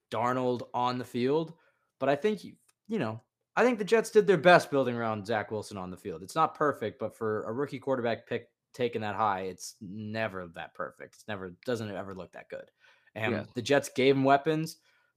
darnold on the field but i think you know i think the jets did their best building around zach wilson on the field it's not perfect but for a rookie quarterback pick taken that high it's never that perfect it's never doesn't ever look that good and yeah. the jets gave him weapons